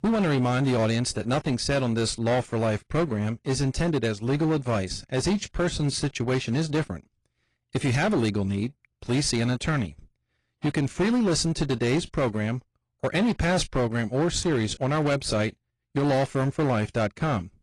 We want to remind the audience that nothing said on this Law for Life program is intended as legal advice, as each person's situation is different. If you have a legal need, please see an attorney. You can freely listen to today's program or any past program or series on our website. Yourlawfirmforlife.com.